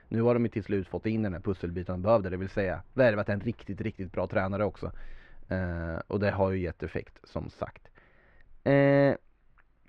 Nu har de till slut fått in den här pusselbiten de behövde, det vill säga värvat en riktigt, riktigt bra tränare också. Eh, och det har ju gett effekt som sagt. Eh,